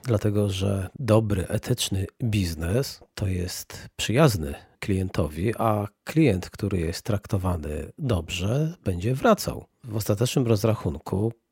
dlatego że dobry, etyczny biznes to jest przyjazny klientowi, a klient, który jest traktowany dobrze, będzie wracał. W ostatecznym rozrachunku